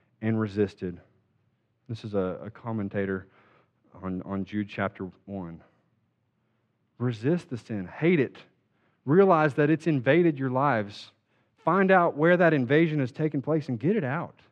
and resisted. This is a, a commentator on, on Jude chapter one. Resist the sin, hate it. Realize that it's invaded your lives. Find out where that invasion has taken place and get it out.